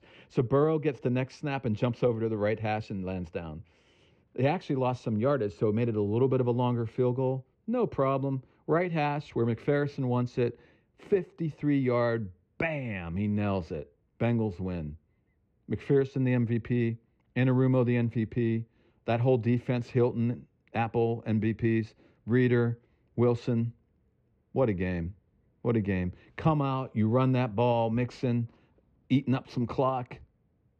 So Burrow gets the next snap and jumps over to the right hash and lands down. They actually lost some yardage, so it made it a little bit of a longer field goal. No problem. Right hash where McPherson wants it. 53 yard, bam, he nails it. Bengals win. McPherson, the MVP. Inarumo, the MVP. That whole defense, Hilton, Apple, MVPs, Reader, Wilson. What a game! What a game! Come out, you run that ball, mixing, eating up some clock.